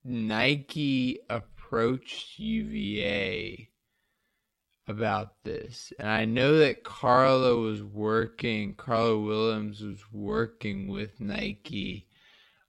Nike approached UVA about this. And I know that Carla was working, Carla Williams was working with Nike